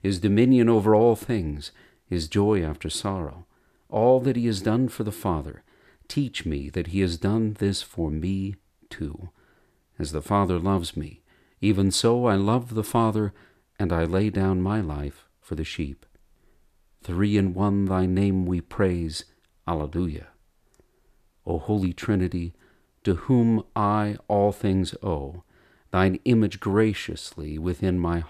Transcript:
his dominion over all things, his joy after sorrow, all that he has done for the Father, teach me that he has done this for me too. As the Father loves me, even so I love the Father, and I lay down my life for the sheep. Three in one thy name we praise. Alleluia. O Holy Trinity, to whom I all things owe, Thine image graciously within my